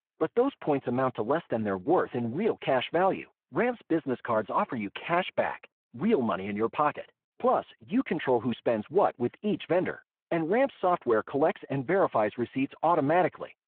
but those points amount to less than their worth in real cash value ramp's business cards offer you cash back real money in your pocket plus you control who spends what with each vendor and RAMP software collects and verifies receipts automatically,